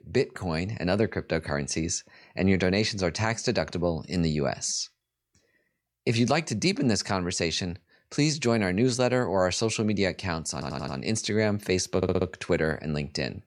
Bitcoin, and other cryptocurrencies, and your donations are tax deductible in the U.S. If you'd like to deepen this conversation, Please join our newsletter or our social media accounts on Instagram, Facebook, Twitter, and LinkedIn,